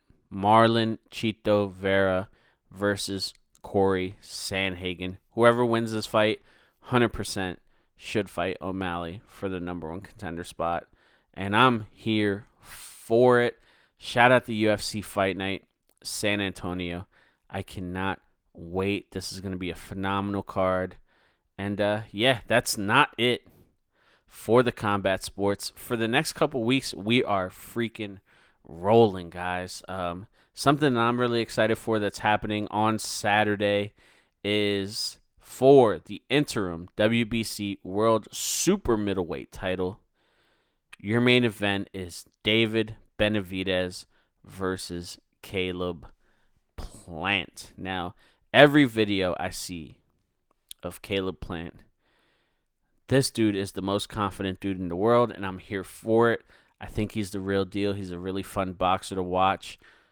marlon chito vera versus corey sandhagen whoever wins this fight 100% should fight o'malley for the number one contender spot and I'm here for it. Shout out to UFC Fight Night San Antonio. I cannot wait. This is going to be a phenomenal card. And uh, yeah, that's not it for the combat sports. For the next couple weeks, we are freaking rolling, guys. Um, something that I'm really excited for that's happening on Saturday is for the interim WBC World Super Middleweight title. Your main event is David Benavidez versus Caleb Plant. Now, every video I see of Caleb Plant, this dude is the most confident dude in the world, and I'm here for it. I think he's the real deal. He's a really fun boxer to watch,